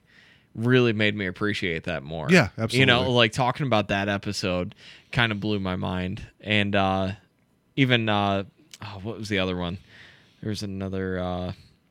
really made me appreciate that more. Yeah, absolutely. You know, like talking about that episode kind of blew my mind. And uh, even, uh, oh, what was the other one? There's another, uh,